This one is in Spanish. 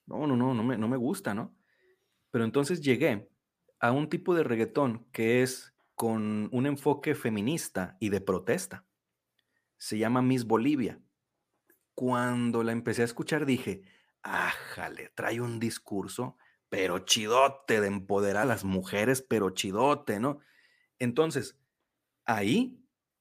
no, no, no, no, me, no me gusta, ¿no? Pero entonces llegué a un tipo de reggaetón que es con un enfoque feminista y de protesta. Se llama Miss Bolivia. Cuando la empecé a escuchar, dije: Ájale, ah, trae un discurso, pero chidote, de empoderar a las mujeres, pero chidote, ¿no? Entonces ahí